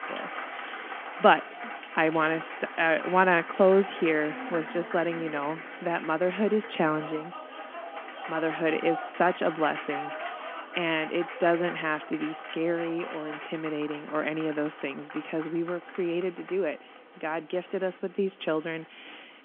for but i want st- to want to close here with just letting you know that motherhood is challenging motherhood is such a blessing and it doesn't have to be scary or intimidating or any of those things because we were created to do it God gifted us with these children